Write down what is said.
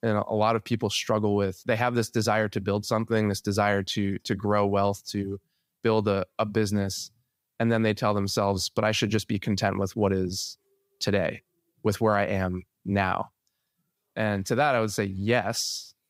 and a lot of people struggle with they have this desire to build something this desire to to grow wealth to build a, a business and then they tell themselves but I should just be content with what is today with where I am now and to that I would say yes